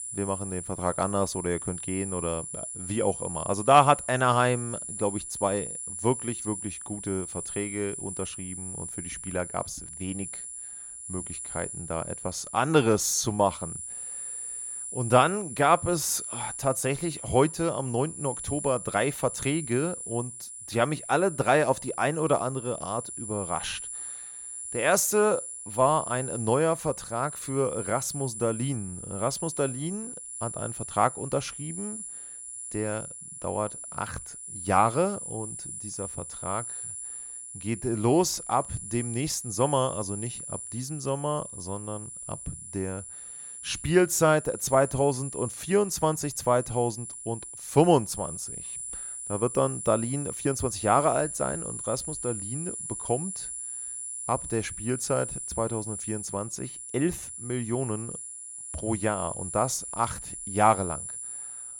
Wir machen den Vertrag anders oder ihr könnt gehen oder wie auch immer. Also da hat Anaheim, glaube ich, zwei wirklich, wirklich gute Verträge unterschrieben und für die Spieler gab es wenig. Möglichkeiten, da etwas anderes zu machen. Und dann gab es tatsächlich heute am 9. Oktober drei Verträge und die haben mich alle drei auf die ein oder andere Art überrascht. Der erste war ein neuer Vertrag für Rasmus Dalin. Rasmus Dalin hat einen Vertrag unterschrieben, der dauert acht Jahre und dieser Vertrag. Geht los ab dem nächsten Sommer, also nicht ab diesem Sommer, sondern ab der Spielzeit 2024-2025. Da wird dann Dalin 24 Jahre alt sein und Rasmus Dalin bekommt ab der Spielzeit 2024 11 Millionen pro Jahr und das acht Jahre lang.